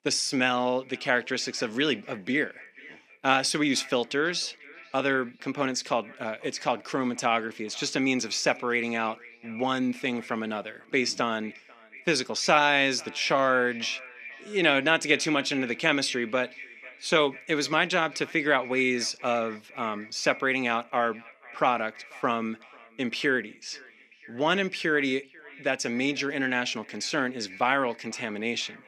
the smell, the characteristics of really of beer. Uh, so we use filters, other components called, uh, it's called chromatography. It's just a means of separating out one thing from another based mm-hmm. on physical size, the charge, you know, not to get too much into the chemistry, but so it was my job to figure out ways of um, separating out our product from impurities. One impurity that's a major international concern is viral contamination,